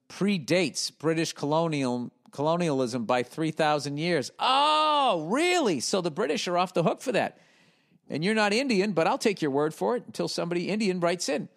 predates British colonial, colonialism by 3,000 years. Oh, really? So the British are off the hook for that. And you're not Indian, but I'll take your word for it until somebody Indian writes in.